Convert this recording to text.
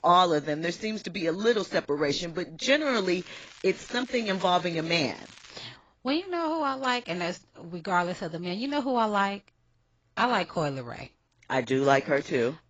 all of them. There seems to be a little separation, but generally it's something involving a man. Well, you know who I like, and that's regardless of the man, you know who I like? I like Coyle Ray. I do like her too.